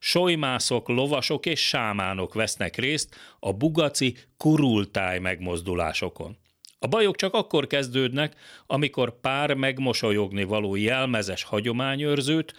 solymászok, lovasok és sámánok vesznek részt a bugaci kurultáj megmozdulásokon. A bajok csak akkor kezdődnek, amikor pár megmosolyogni való jelmezes hagyományőrzőt